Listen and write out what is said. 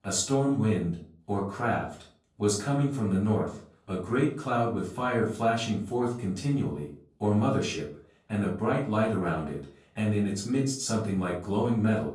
a storm wind, or craft, was coming from the north, a great cloud with fire flashing forth continually or mothership and a bright light around it and in its midst something like glowing metal